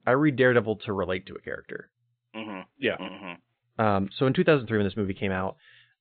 I read Daredevil to relate to a character. Mm-hmm. Yeah. Mm-hmm. Um. So in two thousand three, when this movie came out,